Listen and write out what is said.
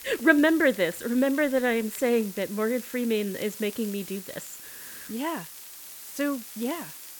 Remember this. Remember that I am saying that Morgan Freeman is making me do this. Yeah. So yeah.